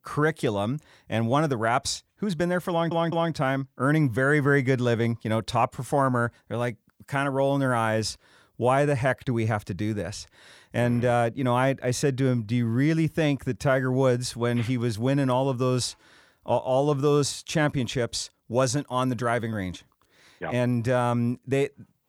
curriculum and one of the reps, who's been there for a long time, earning very, very good living, you know top performer, they're like kind of rolling their eyes. Why the heck do we have to do this? And uh, you know, I, I said to him, Do you really think that Tiger Woods, when he was winning all of those all of those championships, wasn't on the driving range? Yeah. And um, they